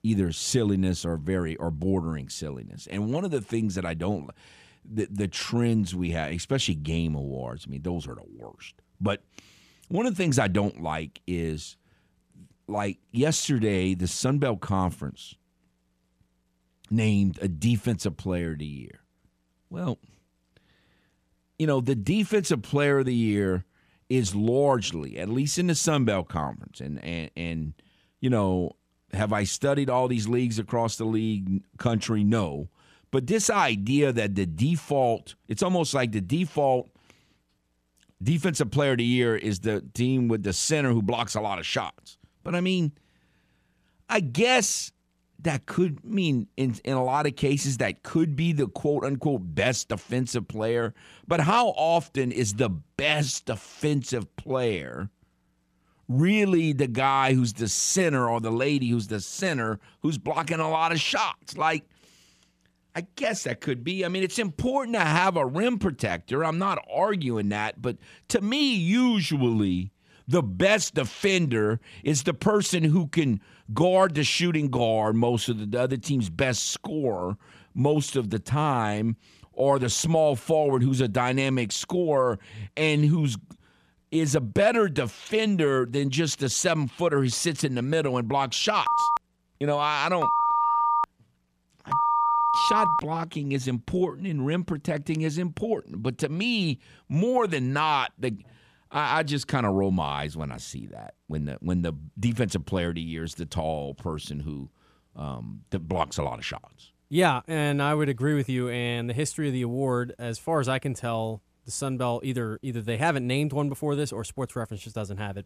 either silliness or very or bordering silliness and one of the things that i don't the, the trends we have especially game awards i mean those are the worst but one of the things i don't like is like yesterday, the Sunbelt Conference named a defensive player of the year. Well, you know, the defensive player of the year is largely, at least in the Sunbelt Conference, and, and, and, you know, have I studied all these leagues across the league country? No. But this idea that the default, it's almost like the default defensive player of the year is the team with the center who blocks a lot of shots. But I mean I guess that could mean in in a lot of cases that could be the quote unquote best defensive player but how often is the best defensive player really the guy who's the center or the lady who's the center who's blocking a lot of shots like I guess that could be I mean it's important to have a rim protector I'm not arguing that but to me usually the best defender is the person who can guard the shooting guard most of the, the other team's best scorer most of the time, or the small forward who's a dynamic scorer and who's is a better defender than just a seven footer who sits in the middle and blocks shots. You know, I, I don't. I, shot blocking is important and rim protecting is important, but to me, more than not the. I just kind of roll my eyes when I see that when the when the defensive player of the year is the tall person who um, that blocks a lot of shots. Yeah, and I would agree with you. And the history of the award, as far as I can tell, the Sun Belt either either they haven't named one before this or Sports Reference just doesn't have